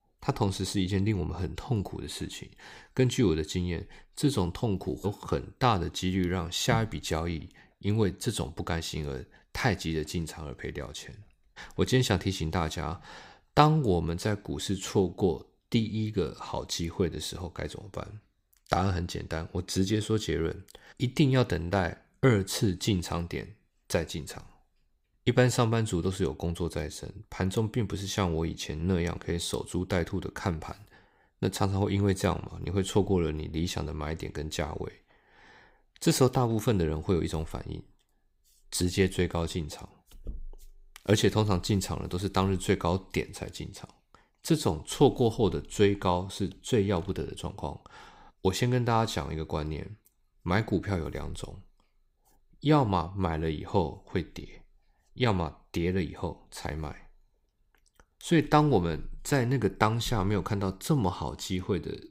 它同时是一件令我们很痛苦的事情。根据我的经验，这种痛苦有很大的几率让下一笔交易因为这种不甘心而太急着进场而赔掉钱。我今天想提醒大家。当我们在股市错过第一个好机会的时候该怎么办？答案很简单，我直接说结论：一定要等待二次进场点再进场。一般上班族都是有工作在身，盘中并不是像我以前那样可以守株待兔的看盘，那常常会因为这样嘛，你会错过了你理想的买点跟价位。这时候大部分的人会有一种反应，直接追高进场。而且通常进场的都是当日最高点才进场，这种错过后的追高是最要不得的状况。我先跟大家讲一个观念：买股票有两种，要么买了以后会跌，要么跌了以后才买。所以当我们在那个当下没有看到这么好机会的